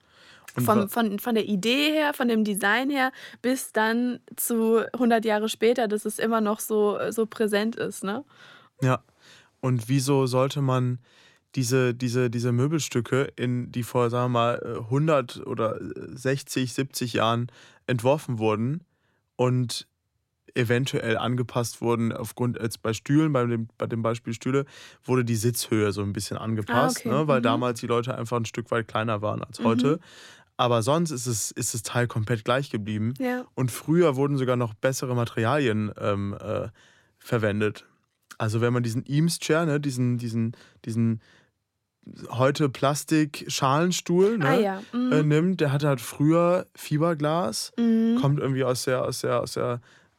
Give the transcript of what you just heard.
auch. Von, von, von von der Idee her, von dem Design her bis dann zu 100 Jahre später dass es immer noch so so präsent ist ne? Ja Und wieso sollte man, diese, diese, diese Möbelstücke in die vor sagen wir mal 100 oder 60 70 Jahren entworfen wurden und eventuell angepasst wurden aufgrund als bei Stühlen bei dem bei dem Beispiel Stühle wurde die Sitzhöhe so ein bisschen angepasst ah, okay. ne, weil mhm. damals die Leute einfach ein Stück weit kleiner waren als mhm. heute aber sonst ist, es, ist das Teil komplett gleich geblieben ja. und früher wurden sogar noch bessere Materialien ähm, äh, verwendet also wenn man diesen Eames Chair ne diesen diesen diesen heute Plastik-Schalenstuhl ne, ah ja. mm. äh, nimmt, der hatte halt früher Fieberglas, mm. kommt irgendwie aus der, aus der, aus der